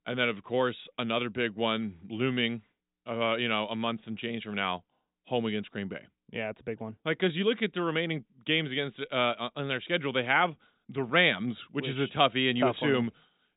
and then of course another big one looming, uh, you know, a month and change from now, home against Green Bay. Yeah, it's a big one. Like because you look at the remaining games against uh, on their schedule, they have the Rams, which, which is a toughie, and tough you one. assume.